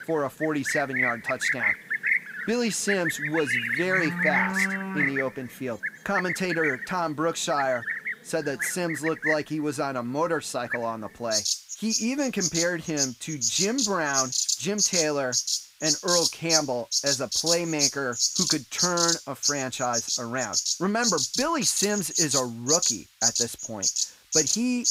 For a 47 yard touchdown. Billy Sims was very fast in the open field. Commentator Tom Brookshire said that Sims looked like he was on a motorcycle on the play. He even compared him to Jim Brown, Jim Taylor, and Earl Campbell as a playmaker who could turn a franchise around. Remember, Billy Sims is a rookie at this point, but he